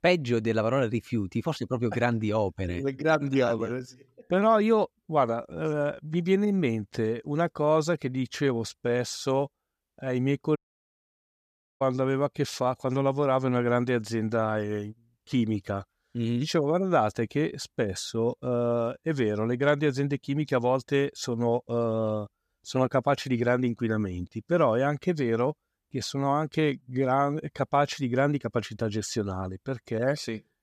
Peggio della parola rifiuti Forse proprio grandi opere, Le grandi Le grandi opere, grandi. opere sì. Però io Guarda, eh, mi viene in mente una cosa che dicevo spesso ai miei colleghi quando, aveva che fa, quando lavoravo in una grande azienda chimica. Mm-hmm. Dicevo, guardate che spesso eh, è vero, le grandi aziende chimiche a volte sono, eh, sono capaci di grandi inquinamenti, però è anche vero che sono anche gran, capaci di grandi capacità gestionali. Perché? Eh, sì